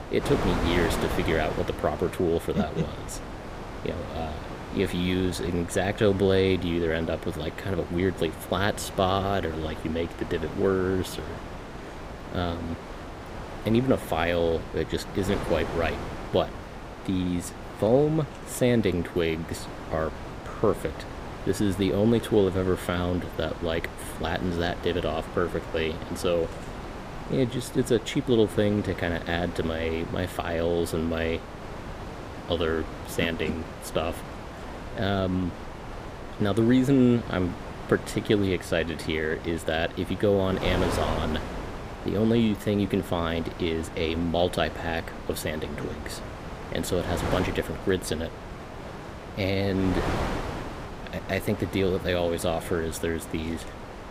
it took me years to figure out what the proper tool for that was. you know, uh if you use an exacto blade you either end up with like kind of a weirdly flat spot or like you make the divot worse or um and even a file that just isn't quite right but these foam sanding twigs are perfect this is the only tool i've ever found that like flattens that divot off perfectly and so yeah just it's a cheap little thing to kind of add to my my files and my other sanding stuff. Um, now, the reason I'm particularly excited here is that if you go on Amazon, the only thing you can find is a multi pack of sanding twigs. And so it has a bunch of different grits in it. And I, I think the deal that they always offer is there's these